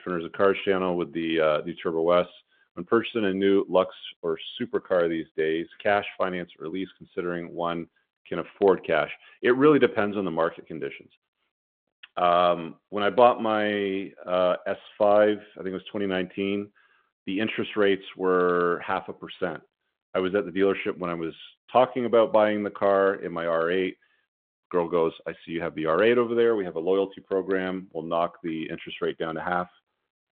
of Cars channel with the uh, new Turbo S. When purchasing a new Lux or supercar these days, cash, finance, or lease, considering one can afford cash. It really depends on the market conditions. Um, when I bought my uh, S5, I think it was 2019 the interest rates were half a percent i was at the dealership when i was talking about buying the car in my r8 girl goes i see you have the r8 over there we have a loyalty program we'll knock the interest rate down to half